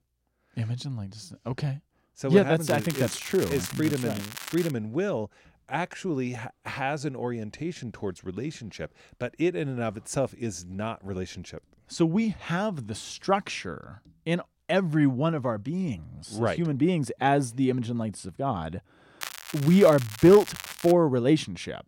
Image and likeness. Okay. So yeah, what that's, is, I think is, that's true. Is freedom right. and freedom and will actually ha- has an orientation towards relationship, but it in and of itself is not relationship. So we have the structure in every one of our beings, right. of human beings, as the image and likeness of God. We are built for relationship.